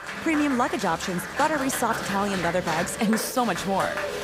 premium luggage options, buttery soft Italian leather bags, and so much more.